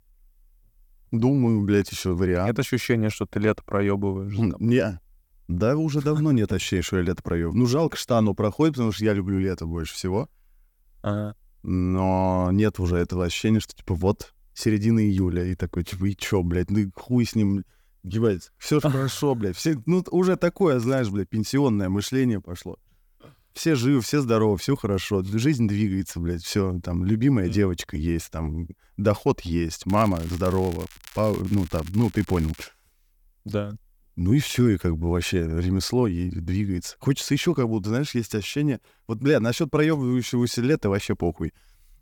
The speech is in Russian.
Думаю, блядь, еще вариант. Нет ощущение, что ты лето проебываешь. Хм, нет. Да, уже давно нет ощущения, что я лето проебываю. Ну, жалко, что оно проходит, потому что я люблю лето больше всего. Ага. Но нет уже этого ощущения, что типа вот середина июля. И такой, типа, и чё, блядь, ну и хуй с ним гибается. Все же хорошо, блядь. Все, ну, уже такое, знаешь, блядь, пенсионное мышление пошло. Все живы, все здоровы, все хорошо. Жизнь двигается, блядь. Все там, любимая mm-hmm. девочка есть, там, доход есть, мама здорова. По, ну, там, ну, ты понял. Да. Ну и все, и как бы вообще ремесло и двигается. Хочется еще, как будто, знаешь, есть ощущение. Вот, бля, насчет проебывающегося лета вообще похуй.